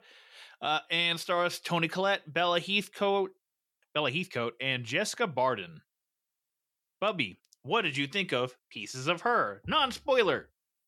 Uh, and stars Tony Collette, Bella Heathcote, Bella Heathcote, and Jessica Barden. Bubby, what did you think of Pieces of Her? Non spoiler.